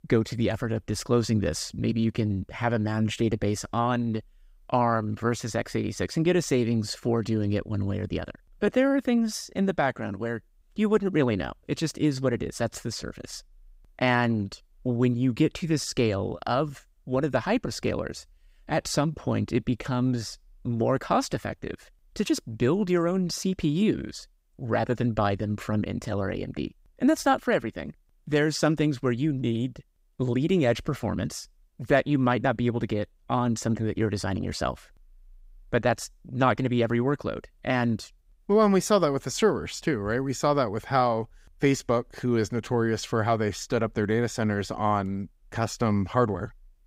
go to the effort of disclosing this maybe you can have a managed database on ARM versus x86 and get a savings for doing it one way or the other. But there are things in the background where you wouldn't really know. It just is what it is. That's the surface. And when you get to the scale of one of the hyperscalers, at some point it becomes more cost effective to just build your own CPUs rather than buy them from Intel or AMD. And that's not for everything. There's some things where you need leading edge performance that you might not be able to get on something that you're designing yourself. But that's not going to be every workload. And well, and we saw that with the servers too, right? We saw that with how Facebook, who is notorious for how they stood up their data centers on custom hardware,